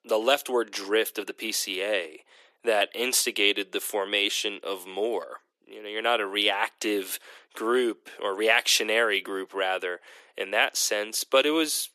the leftward drift of the PCA that instigated the formation of more. You know, you're not a reactive group or reactionary group, rather in that sense. But it was